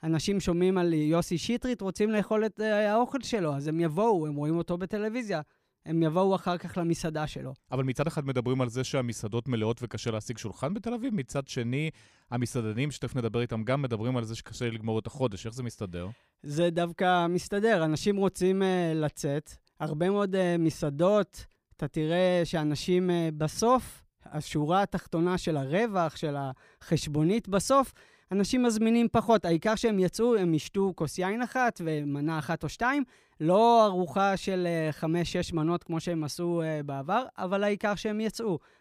אנשים שומעים על יוסי שטרית, רוצים לאכול את uh, האוכל שלו, אז הם יבואו, הם רואים אותו בטלוויזיה. הם יבואו אחר כך למסעדה שלו. אבל מצד אחד מדברים על זה שהמסעדות מלאות וקשה להשיג שולחן בתל אביב, מצד שני, המסעדנים שתכף נדבר איתם גם מדברים על זה שקשה יהיה לגמור את החודש. איך זה מסתדר? זה דווקא מסתדר, אנשים רוצים uh, לצאת. הרבה מאוד uh, מסעדות, אתה תראה שאנשים uh, בסוף, השורה התחתונה של הרווח, של החשבונית בסוף, אנשים מזמינים פחות, העיקר שהם יצאו, הם ישתו כוס יין אחת ומנה אחת או שתיים, לא ארוחה של חמש-שש מנות כמו שהם עשו בעבר, אבל העיקר שהם יצאו.